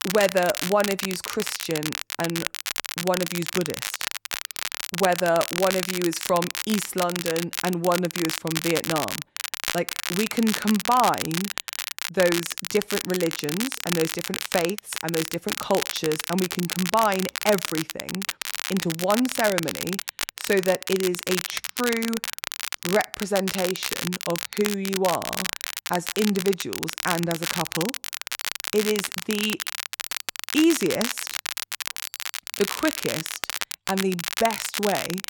whether one of you is Christian and one of you is Buddhist, whether one of you is from East London and one of you is from Vietnam. Like, we can combine those different religions and those different faiths and those different cultures, and we can combine everything into one ceremony so that it is a true representation of who you are as individuals and as a couple. It is the easiest, the quickest, and the best way